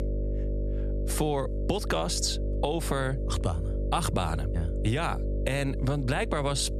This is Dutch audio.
voor podcasts over achtbanen. Achtbanen. Ja. ja. En, want blijkbaar was